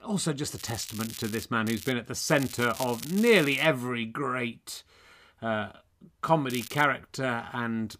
also, just a testament to this man who's been at the center of nearly every great uh, comedy character and